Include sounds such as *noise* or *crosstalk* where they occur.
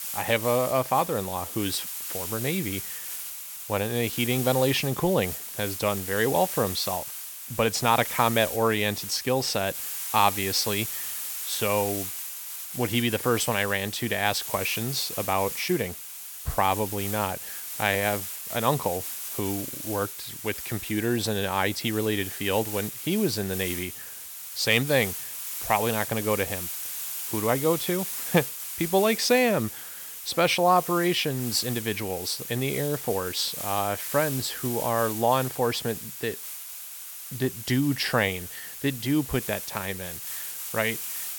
I have a, a father-in-law who's former navy, went into heating, ventilation, and cooling, has done very well for himself, but it's not a combat-oriented skill set, obviously. So, would he be the first one I ran to to ask questions about shooting? Probably not. I have an uncle who worked with computers in an IT-related field when he was in the Navy. Same thing. Probably not going to go to him. Who do I go to? *laughs* People like Sam, special operations individuals in the Air Force, uh, friends who are law enforcement that that do train, that do put that time in, right?